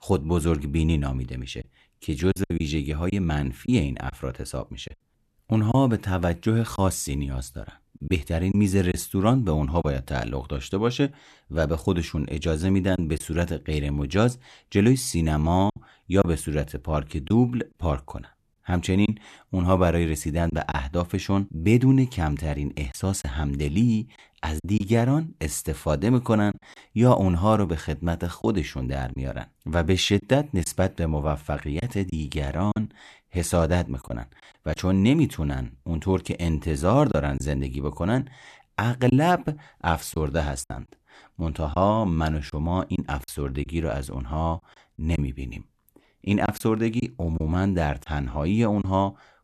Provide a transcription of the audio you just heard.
خود بزرگ بینی نامیده میشه که جز ویژگی های منفی این افراد حساب میشه. اونها به توجه خاصی نیاز دارن. بهترین میز رستوران به اونها باید تعلق داشته باشه و به خودشون اجازه میدن به صورت غیر مجاز جلوی سینما یا به صورت پارک دوبل پارک کنن. همچنین اونها برای رسیدن به اهدافشون بدون کمترین احساس همدلی از دیگران استفاده میکنن یا اونها رو به خدمت خودشون در میارن و به شدت نسبت به موفقیت دیگران حسادت میکنن و چون نمیتونن اونطور که انتظار دارن زندگی بکنن اغلب افسرده هستند منتها من و شما این افسردگی رو از اونها نمیبینیم این افسردگی عموما در تنهایی اونها